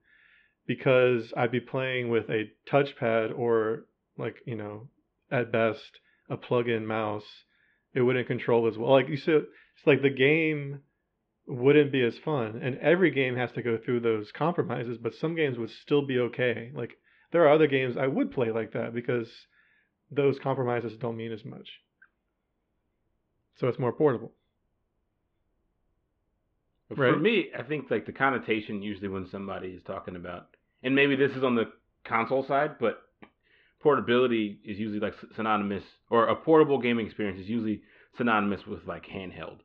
because I'd be playing with a touchpad or like, you know, at best, a plug in mouse it wouldn't control as well like you said it's like the game wouldn't be as fun and every game has to go through those compromises but some games would still be okay like there are other games i would play like that because those compromises don't mean as much so it's more portable right? for me i think like the connotation usually when somebody is talking about and maybe this is on the console side but Portability is usually like synonymous, or a portable gaming experience is usually synonymous with like handheld.